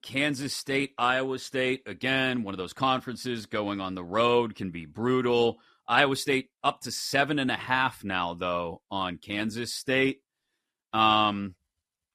kansas state iowa state again one of those conferences going on the road can be brutal iowa state up to seven and a half now though on kansas state um.